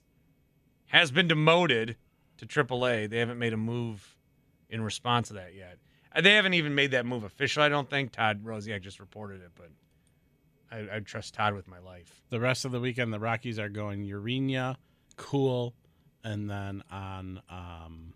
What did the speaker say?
has been demoted to AAA. They haven't made a move in response to that yet they haven't even made that move official, i don't think todd rosie just reported it but I, I trust todd with my life the rest of the weekend the rockies are going urania cool and then on um,